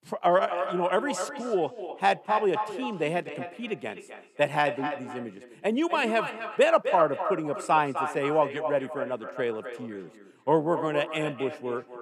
or, you know, every school had probably a team they had to compete against that had the, these images. And you might have been a part of putting up signs that say, well, get ready for another trail of tears or we're going to ambush we're,